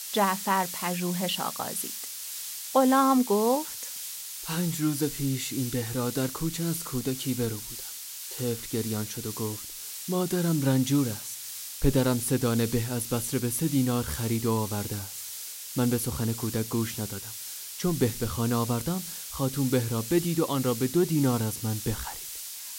جعفر پژوهش آغازید. غلام گفت پنج روز پیش این به را در کوچه از کودکی برو بودم. تفل گریان شد و گفت مادرم رنجور است پدرم صدانه به از بصره به سه دینار خرید و آورده است من به سخن کودک گوش ندادم چون به به خانه آوردم خاتون به را بدید و آن را به دو دینار از من بخرید